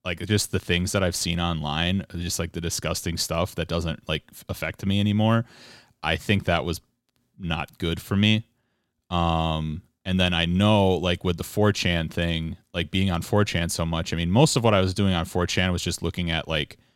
like just the things that i've seen online just like the disgusting stuff that doesn't like affect me anymore i think that was not good for me um and then i know like with the 4chan thing like being on 4chan so much i mean most of what i was doing on 4chan was just looking at like